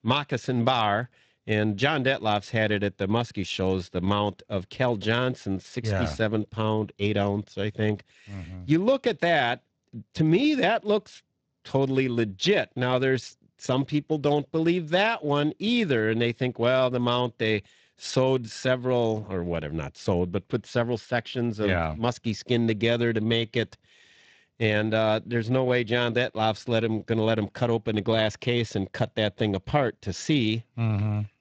moccasin bar and John Detloff's had it at the Muskie shows, the mount of Kel Johnson, sixty-seven yeah. pound, eight ounce, I think. Mm-hmm. You look at that, to me that looks totally legit. Now there's some people don't believe that one either, and they think, well, the mount they sewed several or whatever, not sewed, but put several sections of yeah. musky skin together to make it. And uh, there's no way John that let him, gonna let him cut open a glass case and cut that thing apart to see. Mm-hmm. Mm-hmm.